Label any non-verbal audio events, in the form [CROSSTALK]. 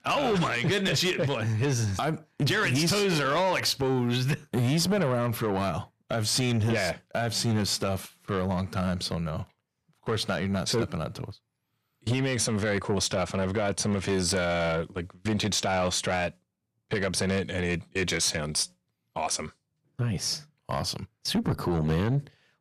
Oh my goodness! [LAUGHS] his, I'm, Jared's toes are all exposed. [LAUGHS] he's been around for a while. I've seen his. Yeah. I've seen his stuff for a long time. So no, of course not. You're not so stepping on toes. He makes some very cool stuff, and I've got some of his uh, like vintage style Strat pickups in it, and it, it just sounds awesome. Nice, awesome, super cool, man.